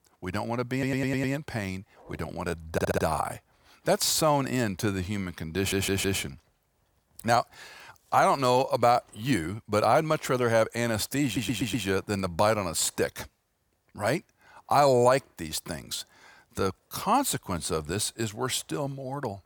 we don't want to be in pain. we don't want to die that's sewn into the human condition now i don't know about you but i'd much rather have anesthesia than the bite on a stick right i like these things the consequence of this is we're still mortal